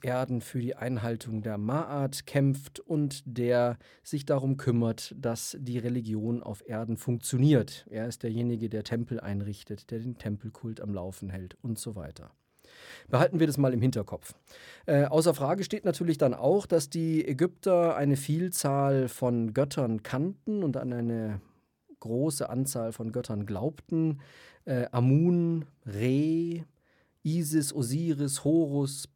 Erden für die Einhaltung der Ma'at kämpft und der sich darum kümmert, dass die Religion auf Erden funktioniert. Er ist derjenige, der Tempel einrichtet, der den Tempelkult am Laufen hält und so weiter. Behalten wir das mal im Hinterkopf. Äh, außer Frage steht natürlich dann auch, dass die Ägypter eine Vielzahl von Göttern kannten und an eine große Anzahl von Göttern glaubten. Äh, Amun, Re Isis, Osiris, Horus,